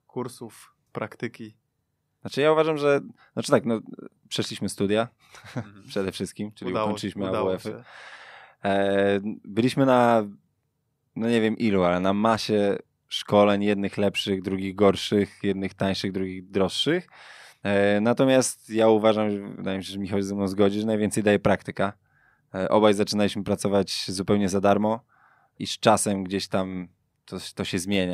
kursów, praktyki. Znaczy, ja uważam, że. Znaczy tak, no, przeszliśmy studia mm-hmm. przede wszystkim, czyli kończyliśmy AUF. E, byliśmy na, no nie wiem ilu, ale na masie szkoleń: jednych lepszych, drugich gorszych, jednych tańszych, drugich droższych. E, natomiast ja uważam, że, wydaje mi się, że Michał się ze mną zgodzi, że najwięcej daje praktyka. E, obaj zaczynaliśmy pracować zupełnie za darmo i z czasem gdzieś tam. To, to się